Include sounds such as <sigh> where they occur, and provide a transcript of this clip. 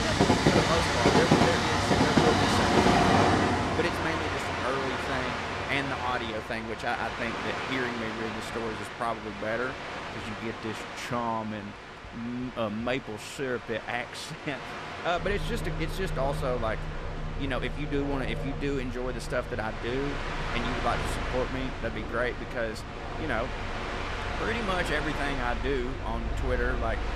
it <laughs> For the most part, there w- there is there will be some exclusive things, but it's mainly just an early thing and the audio thing, which I, I think that hearing me read the stories is probably better because you get this chum uh, and maple syrup accent. uh But it's just a, it's just also like you know if you do want to if you do enjoy the stuff that I do and you would like to support me, that'd be great because you know. Pretty much everything I do on Twitter, like